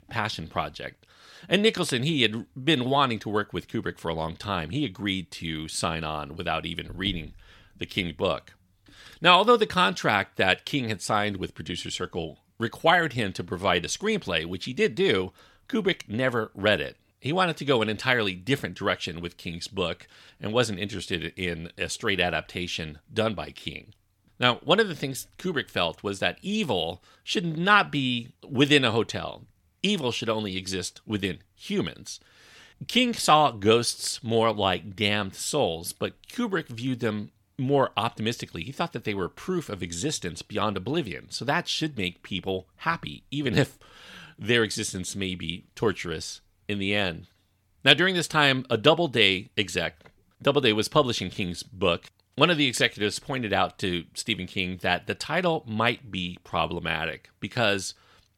passion project. And Nicholson, he had been wanting to work with Kubrick for a long time. He agreed to sign on without even reading the King book. Now, although the contract that King had signed with Producer Circle required him to provide a screenplay, which he did do, Kubrick never read it. He wanted to go an entirely different direction with King's book and wasn't interested in a straight adaptation done by King. Now, one of the things Kubrick felt was that evil should not be within a hotel. Evil should only exist within humans. King saw ghosts more like damned souls, but Kubrick viewed them more optimistically. He thought that they were proof of existence beyond oblivion. So that should make people happy, even if their existence may be torturous. In the end. Now during this time, a Double Day exec Double Day was publishing King's book. One of the executives pointed out to Stephen King that the title might be problematic because